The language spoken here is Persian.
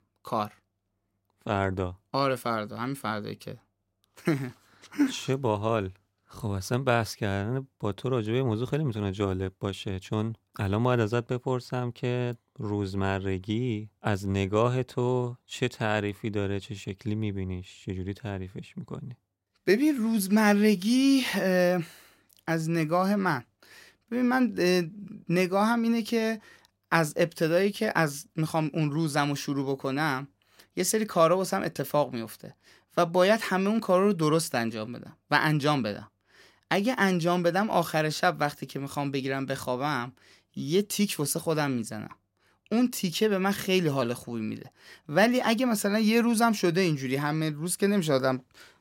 کار فردا آره فردا همین فردا که چه باحال خب اصلا بحث کردن با تو راجبه موضوع خیلی میتونه جالب باشه چون الان باید ازت بپرسم که روزمرگی از نگاه تو چه تعریفی داره چه شکلی میبینیش چه جوری تعریفش میکنی ببین روزمرگی از نگاه من ببین من نگاهم اینه که از ابتدایی که از میخوام اون روزم رو شروع بکنم یه سری کارا واسم اتفاق میفته و باید همه اون کارا رو درست انجام بدم و انجام بدم اگه انجام بدم آخر شب وقتی که میخوام بگیرم بخوابم یه تیک واسه خودم میزنم اون تیکه به من خیلی حال خوبی میده ولی اگه مثلا یه روزم شده اینجوری همه روز که نمیشدم